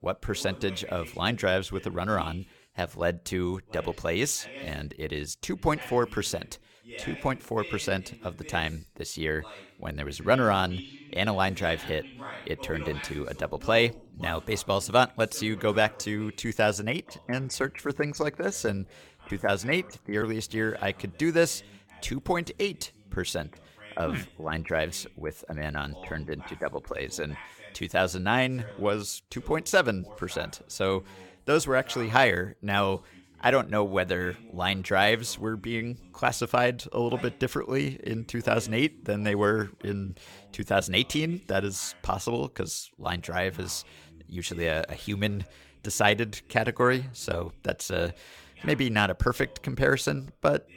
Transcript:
what percentage of line drives with a runner on have led to double plays, and it is 2.4 percent. 2.4 percent of the time this year, when there was a runner on and a line drive hit it turned into a double play now baseball savant lets you go back to 2008 and search for things like this and 2008 the earliest year i could do this 2.8% of line drives with a man on turned into double plays and 2009 was 2.7% so those were actually higher now I don't know whether line drives were being classified a little bit differently in 2008 than they were in 2018. That is possible because line drive is usually a, a human decided category. So that's a, maybe not a perfect comparison, but